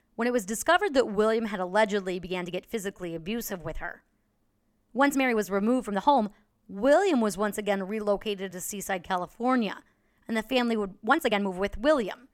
when it was discovered that william had allegedly began to get physically abusive with her. once mary was removed from the home william was once again relocated to seaside california and the family would once again move with william